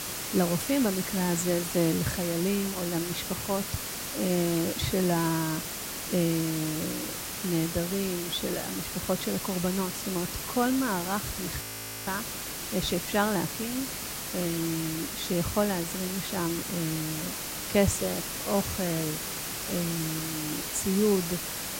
לרופאים במקרה הזה זה לחיילים או למשפחות של הנעדרים, של המשפחות של הקורבנות זאת אומרת כל מערך תמיכה שאפשר להקים שיכול להזרים לשם כסף, אוכל, ציוד